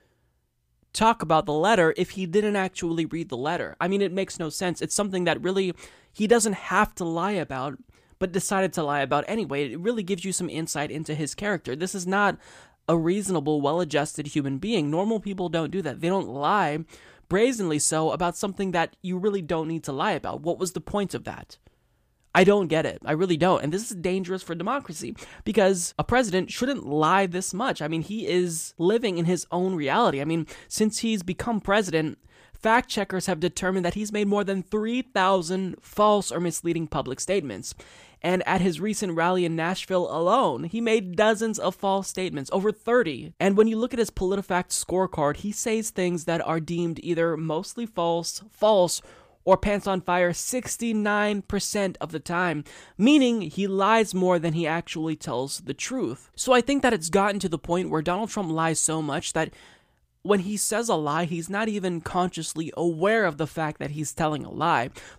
Talk about the letter if he didn't actually read the letter. I mean, it makes no sense. It's something that really he doesn't have to lie about, but decided to lie about anyway. It really gives you some insight into his character. This is not a reasonable, well adjusted human being. Normal people don't do that. They don't lie brazenly so about something that you really don't need to lie about. What was the point of that? I don't get it. I really don't. And this is dangerous for democracy because a president shouldn't lie this much. I mean, he is living in his own reality. I mean, since he's become president, fact checkers have determined that he's made more than 3,000 false or misleading public statements. And at his recent rally in Nashville alone, he made dozens of false statements, over 30. And when you look at his PolitiFact scorecard, he says things that are deemed either mostly false, false, or pants on fire, sixty-nine percent of the time, meaning he lies more than he actually tells the truth. So I think that it's gotten to the point where Donald Trump lies so much that when he says a lie, he's not even consciously aware of the fact that he's telling a lie.